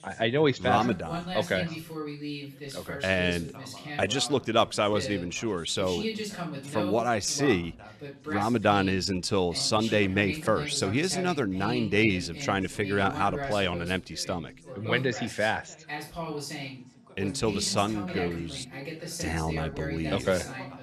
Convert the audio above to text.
I I know he's fasting. Ramadan. Okay. Okay. And I just looked it up because I wasn't even sure. So, from what I see, Ramadan is until Sunday, May 1st. So, he has another nine days of trying to figure out how to play on an empty stomach. And when does he fast? Until the sun goes down, I believe.